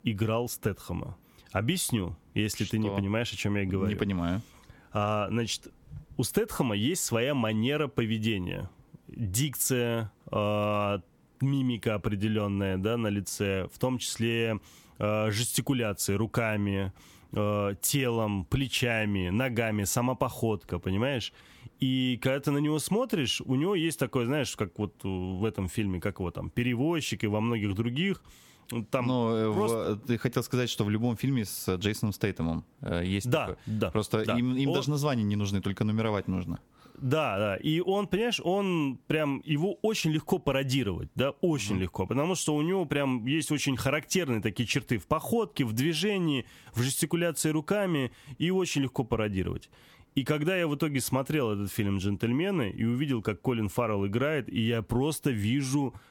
играл с Объясню, если что? ты не понимаешь, о чем я говорю. Не понимаю. А, значит, у Стэтхэма есть своя манера поведения. Дикция... Э, мимика определенная, да, на лице, в том числе э, жестикуляции руками, э, телом, плечами, ногами, самопоходка, понимаешь? И когда ты на него смотришь, у него есть такое, знаешь, как вот в этом фильме, как вот там, перевозчик и во многих других. Там Но просто... в... Ты хотел сказать, что в любом фильме с Джейсоном Стейтемом есть. Да, такой... да. Просто да. им, им Он... даже названия не нужны, только нумеровать нужно. Да, да. И он, понимаешь, он прям его очень легко пародировать. Да, очень mm-hmm. легко, потому что у него прям есть очень характерные такие черты в походке, в движении, в жестикуляции руками, и очень легко пародировать. И когда я в итоге смотрел этот фильм Джентльмены и увидел, как Колин Фаррелл играет, и я просто вижу